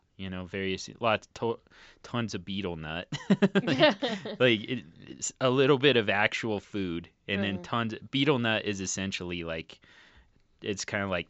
You know, various lots, to, tons of beetle nut, like, like it, it's a little bit of actual food, and mm-hmm. then tons of beetle nut is essentially like it's kind of